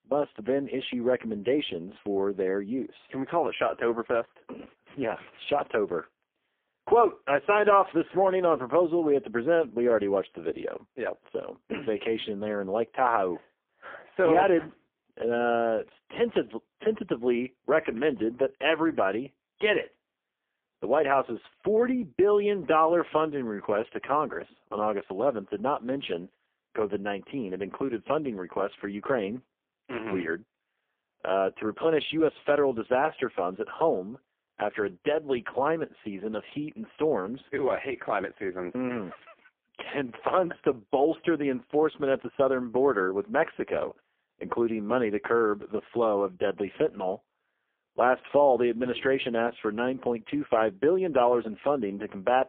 must then issue recommendations for their use. Can we call it Shottoberfest? yeah, Shottober. Quote, I signed off this morning on a proposal we have to present. We already watched the video. Yeah. So it's vacationing there in Lake Tahoe. So he added. Uh, it's tentative, tentatively recommended that everybody get it. The White House's forty billion dollar funding request to Congress on August eleventh did not mention COVID nineteen. It included funding requests for Ukraine. Mm-hmm. Weird. Uh, to replenish U.S. federal disaster funds at home after a deadly climate season of heat and storms. Ooh, I hate climate seasons. and funds to bolster the enforcement at the southern border with Mexico including money to curb the flow of deadly fentanyl last fall the administration asked for 9.25 billion dollars in funding to combat